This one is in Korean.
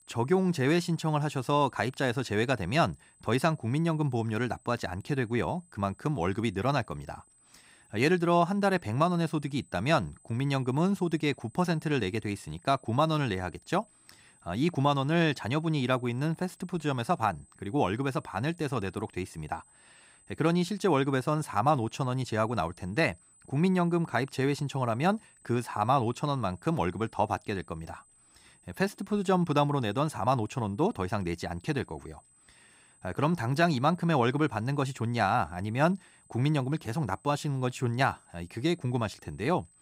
적용 제외 신청을 하셔서 가입자에서 제외가 되면 더 이상 국민연금 보험료를 납부하지 않게 되고요. 그만큼 월급이 늘어날 겁니다. 예를 들어 한 달에 100만 원의 소득이 있다면 국민연금은 소득의 9%를 내게 돼 있으니까 9만 원을 내야겠죠. 이 9만 원을 자녀분이 일하고 있는 패스트푸드점에서 반 그리고 월급에서 반을 떼서 내도록 돼 있습니다. 그러니 실제 월급에선 45,000원이 제하고 나올 텐데, 국민연금 가입 제외 신청을 하면 그 45,000원 만큼 월급을 더 받게 될 겁니다. 패스트푸드점 부담으로 내던 45,000원도 더 이상 내지 않게 될 거고요. 그럼 당장 이만큼의 월급을 받는 것이 좋냐? 아니면 국민연금을 계속 납부하시는 것이 좋냐? 그게 궁금하실 텐데요.